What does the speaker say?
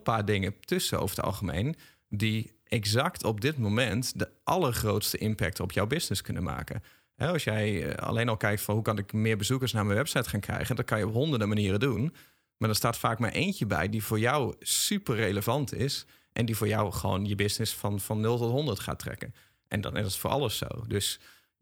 paar dingen tussen over het algemeen, die exact op dit moment de allergrootste impact op jouw business kunnen maken. Als jij alleen al kijkt van hoe kan ik meer bezoekers naar mijn website gaan krijgen, dan kan je op honderden manieren doen. Maar er staat vaak maar eentje bij die voor jou super relevant is. en die voor jou gewoon je business van, van 0 tot 100 gaat trekken. En dat is voor alles zo. Dus